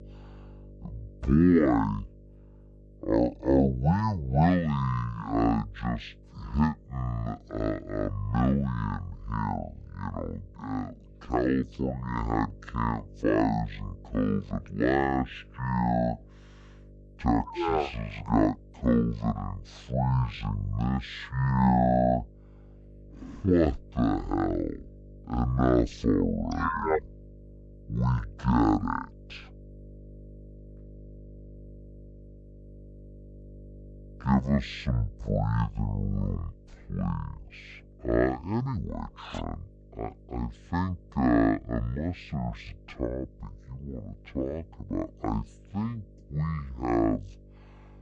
boy, are are we really uh, just hitting a, a million here? You know, California had campfires in COVID last year. Texas yeah. has got COVID and freezing this year. What the hell? Enough already. Yeah. We get it. Give us some breathing room, please. Uh, anyway, Trent, I, I think uh, unless there is a topic you want to talk about, I think we have